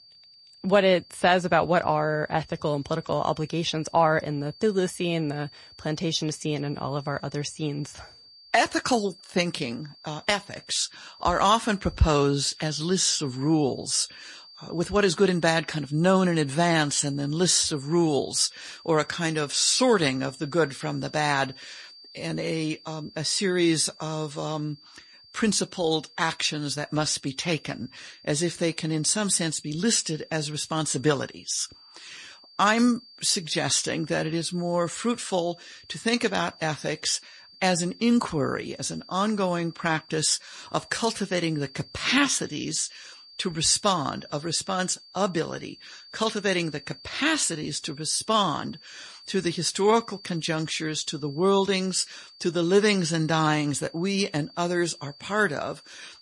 what it says about what our ethical and political obligations are in the Thulu scene, the plantation scene, and all of our other scenes? Ethical thinking, uh, ethics, are often proposed as lists of rules. With what is good and bad kind of known in advance, and then lists of rules or a kind of sorting of the good from the bad, and a um, a series of um, principled actions that must be taken, as if they can in some sense be listed as responsibilities. I'm suggesting that it is more fruitful to think about ethics as an inquiry, as an ongoing practice of cultivating the capacities to respond of response ability cultivating the capacities to respond to the historical conjunctures to the worldings to the livings and dyings that we and others are part of